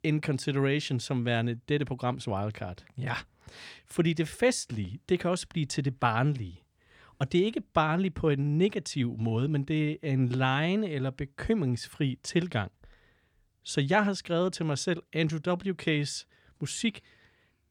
en uh, consideration som værende dette programs wildcard. Ja. Fordi det festlige, det kan også blive til det barnlige. Og det er ikke barnligt på en negativ måde, men det er en lejende eller bekymringsfri tilgang. Så jeg har skrevet til mig selv, Andrew W.K.'s musik,